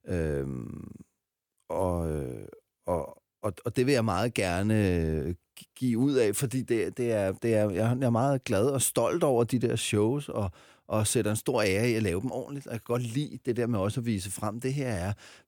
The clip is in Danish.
øh, og, og, og det vil jeg meget gerne... Øh, give ud af, fordi det, det, er, det er. Jeg er meget glad og stolt over de der shows, og, og sætter en stor ære i at lave dem ordentligt. Og jeg kan godt lide det der med også at vise frem, det her er,